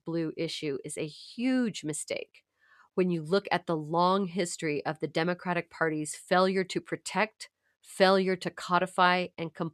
blue issue is a huge mistake when you look at the long history of the Democratic Party's failure to protect. Failure to codify and